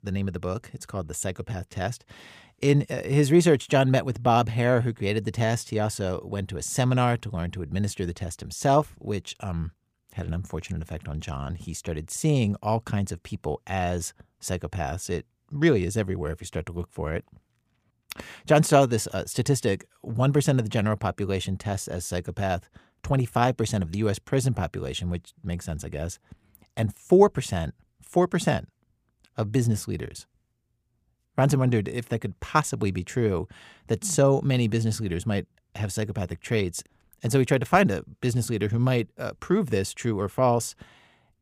the name of the book. It's called The Psychopath Test. In uh, his research, John met with Bob Hare, who created the test. He also went to a seminar to learn to administer the test himself, which um, had an unfortunate effect on John. He started seeing all kinds of people as psychopaths. It really is everywhere if you start to look for it. John saw this uh, statistic 1% of the general population tests as psychopath, 25% of the U.S. prison population, which makes sense, I guess and 4% 4% of business leaders ronson wondered if that could possibly be true that so many business leaders might have psychopathic traits and so he tried to find a business leader who might uh, prove this true or false